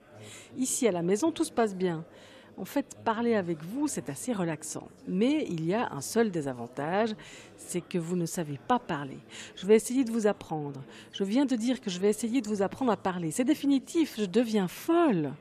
Ici, à la maison, tout se passe bien. En fait, parler avec vous, c'est assez relaxant. Mais il y a un seul désavantage, c'est que vous ne savez pas parler. Je vais essayer de vous apprendre. Je viens de dire que je vais essayer de vous apprendre à parler. C'est définitif, je deviens folle.